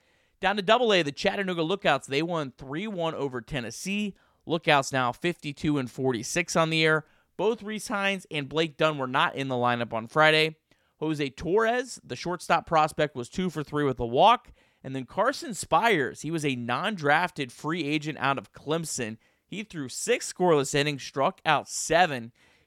Down to double A, the Chattanooga Lookouts, they won 3 1 over Tennessee. Lookouts now 52 and 46 on the air. Both Reese Hines and Blake Dunn were not in the lineup on Friday. Jose Torres, the shortstop prospect, was 2 for 3 with a walk. And then Carson Spires, he was a non drafted free agent out of Clemson. He threw six scoreless innings, struck out seven.